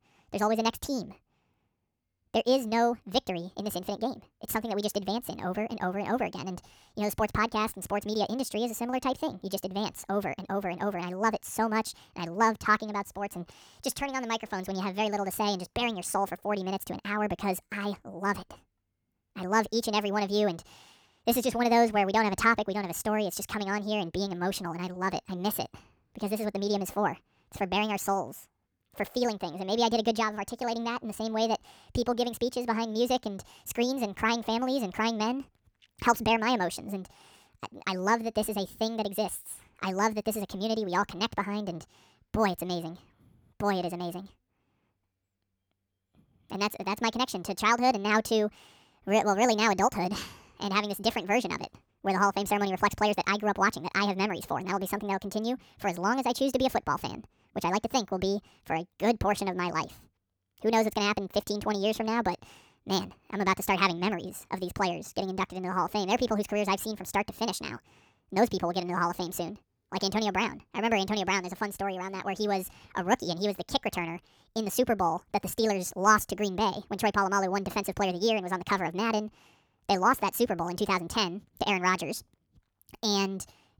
There's always a next team. There is no victory in this infinite game. It's something that we just advance in over and over and over again, and you know the sports podcast and sports media industry is a similar type thing. You just advance over and over and over, and I love it so much, and I love talking about sports and just turning on the microphones when you have very little to say and just bearing your soul for forty minutes to an hour because I love it. I love each and every one of you and. This is just one of those where we don't have a topic, we don't have a story. It's just coming on here and being emotional. And I love it. I miss it because this is what the medium is for it's for bearing our souls, for feeling things. And maybe I did a good job of articulating that in the same way that people giving speeches behind music and screens and crying families and crying men helps bear my emotions. And I love that this is a thing that exists. I love that this is a community we all connect behind, and boy, it's amazing. Boy, it is amazing. And that's, that's my connection to childhood and now to, re- well, really now adulthood, and having this different version of it where the Hall of Fame ceremony reflects players that I grew up watching, that I have memories for. And that'll be something that'll continue for as long as I choose to be a football fan which I like to think will be for a good portion of my life. Who knows what's going to happen 15, 20 years from now, but man, I'm about to start having memories of these players getting inducted into the Hall of Fame. They're people whose careers I've seen from start to finish now. And those people will get into the Hall of Fame soon, like Antonio Brown. I remember Antonio Brown, there's a fun story around that where he was a rookie and he was the kick returner. In the Super Bowl, that the Steelers lost to Green Bay when Troy Palomalu won Defensive Player of the Year and was on the cover of Madden. They lost that Super Bowl in 2010 to Aaron Rodgers. And